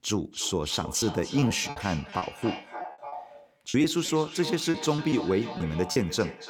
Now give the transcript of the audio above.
主所赏赐的应许和保护。主耶稣说：“这些事终必为你们的见证